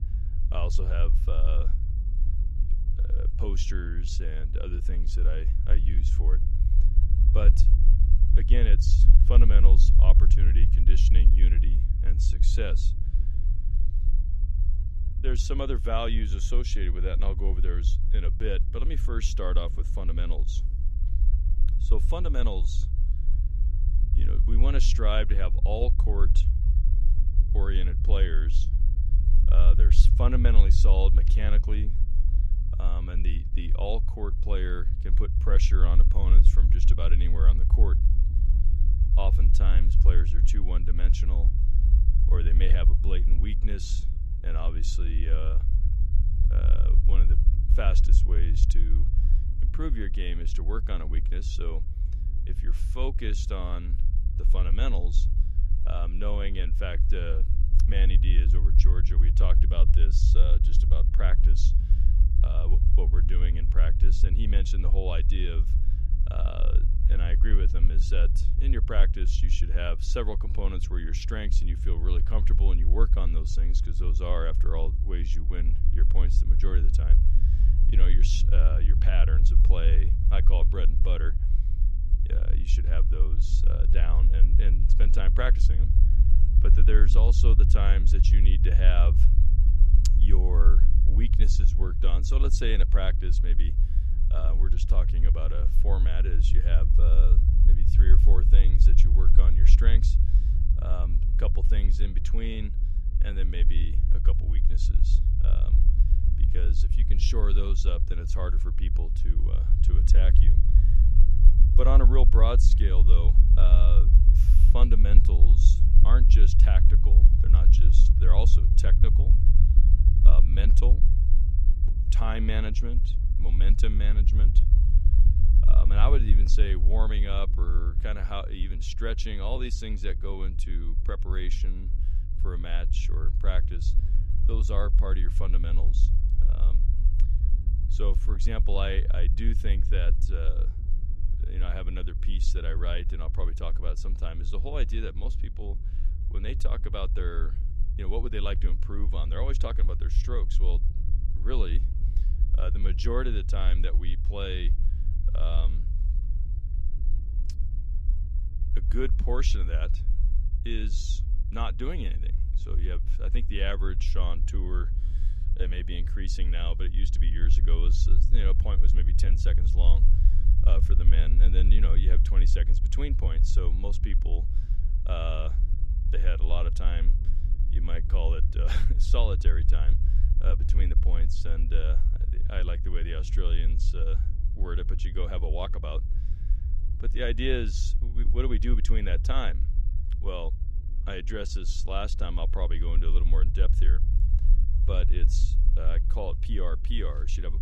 i also have uh, uh, posters and other things that I, I use for it. But again, it's fundamentals, opportunity, conditioning, unity, and success. There's some other values associated with that, and I'll go over those in a bit. But let me first start off with fundamentals. So, fundamentals, you know, we want to strive to have all court oriented players. Uh, they're fundamentally solid mechanically. Um, and the, the all court player can put pressure on opponents from just about anywhere on the court. Oftentimes, players are too one dimensional or they may have a blatant weakness. And obviously, uh, uh, one of the fastest ways to improve your game is to work on a weakness. So, if you're focused on the fundamentals, um, knowing, in fact, uh, Manny Diaz over at Georgia, we talked about this uh, just about practice. Uh, what we're doing in practice and he mentioned the whole idea of uh, and I agree with him is that in your practice you should have several components where your strengths and you feel really comfortable and you work on those things because those are after all ways you win your points the majority of the time you know your uh, your patterns of play I call it bread and butter uh, you should have those uh, down and, and spend time practicing them but that there's also the times that you need to have your weaknesses worked on. So let's say in a practice, maybe uh, we're just talking about a format. as you have uh, maybe three or four things that you work on your strengths, um, a couple things in between, and then maybe a couple weaknesses. Um, because if you can shore those up, then it's harder for people to uh, to attack you. But on a real broad scale, though, uh, fundamentals aren't just tactical. They're not just. They're also technical. Uh, mental time management momentum management um, and I would even say warming up or kind of how even stretching all these things that go into preparation for a match or in practice those are part of your fundamentals um, so for example i I do think that uh, you know I have another piece that I write and i'll probably talk about it sometime is the whole idea that most people when they talk about their you know, what would they like to improve on? They're always talking about their strokes. Well, really, uh, the majority of the time that we play, um, a good portion of that is not doing anything. So you have, I think, the average Sean Tour, it may be increasing now, but it used to be years ago. Was, you know, A point was maybe 10 seconds long uh, for the men. And then, you know, you have 20 seconds between points. So most people, uh, they had a lot of time you might call it uh, solitary time uh, between the points and uh, I, I like the way the australians uh, word it but you go have a walkabout but the idea is we, what do we do between that time well i addressed this last time i'll probably go into a little more in depth here but it's uh, i call it prpr you should have a